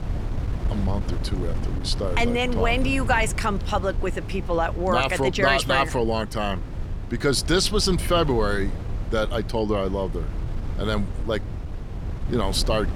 a month or two after we started And like, then talking. when do you guys come public with the people at work not at for, the Jerry's not, not for a long time because this was in February that I told her I loved her and then like you know start